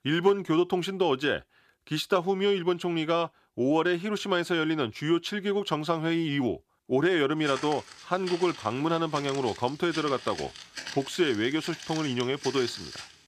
일본 교도통신도 어제 기시다 후미오 일본 총리가 5월에 히로시마에서 열리는 주요 7개국 정상회의 이후 올해 여름이라도 한국을 방문하는 방향으로 검토에 들어갔다고 복수의 외교 소식통을 인용해 보도했습니다.